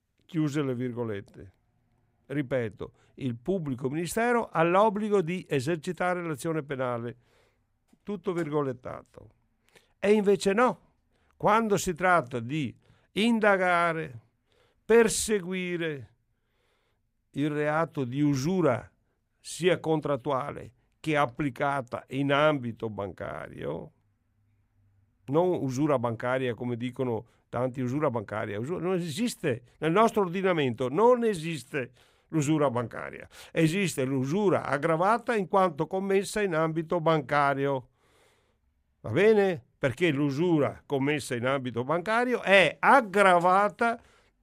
chiuse le virgolette, ripeto, il pubblico ministero ha l'obbligo di esercitare l'azione penale, tutto virgolettato. E invece no, quando si tratta di indagare, perseguire il reato di usura sia contrattuale che applicata in ambito bancario. Non usura bancaria, come dicono tanti. Usura bancaria usura non esiste nel nostro ordinamento, non esiste l'usura bancaria. Esiste l'usura aggravata in quanto commessa in ambito bancario, va bene? Perché l'usura commessa in ambito bancario è aggravata